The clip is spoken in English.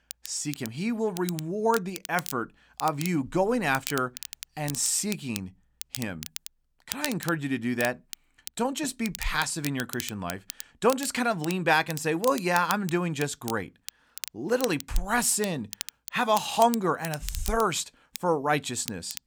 seek him. He will reward the effort of you going after and seeking him. Can I encourage you to do that? Don't just be passive in your Christian life. Don't just kind of lean back and say, well, yeah, I'm doing just great. Literally press in, have a hunger and a thirst. Righteousness,